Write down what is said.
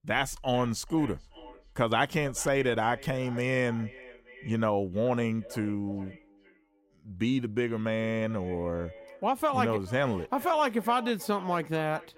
that's on scooter. Cause I can't say that I came in, you know, wanting to be the bigger man, or well, I felt like know, handle it. I felt like if I did something like that